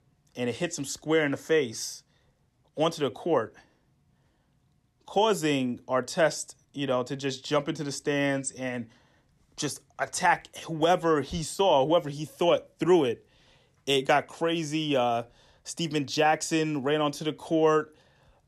and it hit him square in the face onto the court causing our test you know to just jump into the stands and just attack whoever he saw whoever he thought through it it got crazy uh steven jackson ran onto the court